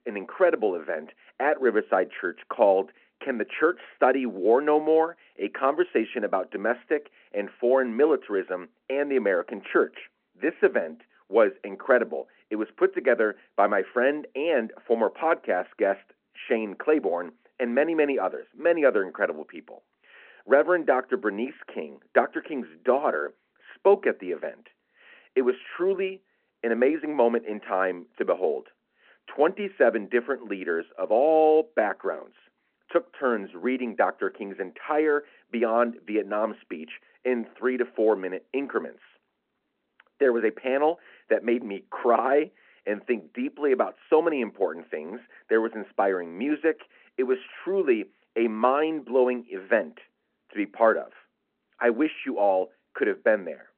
an incredible event at Riverside Church called Can the Church Study War No More? A conversation about domestic and foreign militarism and the American church. This event was incredible. It was put together by my friend and former podcast guest, Shane Claiborne, and many, many others, many other incredible people. Reverend Dr. Bernice King, Dr. King's daughter, Spoke at the event. It was truly an amazing moment in time to behold. 27 different leaders of all backgrounds took turns reading Dr. King's entire Beyond Vietnam speech in three to four minute increments. There was a panel that made me cry and think deeply about so many important things. There was inspiring music. It was truly a mind blowing event to be part of. I wish you all. Could have been there.